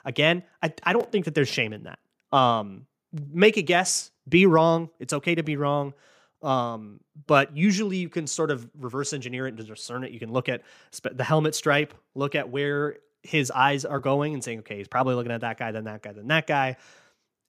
again. I, I don't think that there's shame in that. Um, make a guess, be wrong. It's okay to be wrong. Um, but usually you can sort of reverse engineer it and discern it. You can look at the helmet stripe, look at where his eyes are going and saying, okay, he's probably looking at that guy, then that guy, then that guy.